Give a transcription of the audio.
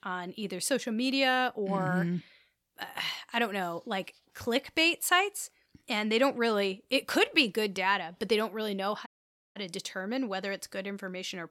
on either social media or, mm-hmm. uh, I don't know, like clickbait sites. And they don't really, it could be good data, but they don't really know how to determine whether it's good information or